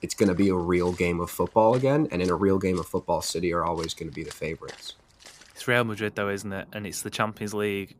it's going to be a real game of football again. And in a real game of football, City are always going to be the favourites. It's Real Madrid, though, isn't it? And it's the Champions League